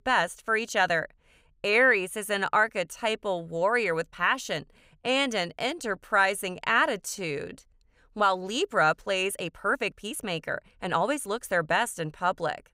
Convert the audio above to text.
best for each other. Aries is an archetypal warrior with passion and an enterprising attitude, while Libra plays a perfect peacemaker and always looks their best in public.